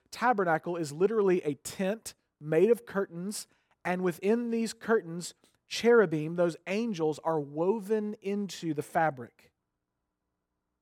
tabernacle is literally a tent made of curtains, and within these curtains, cherubim those angels are woven into the fabric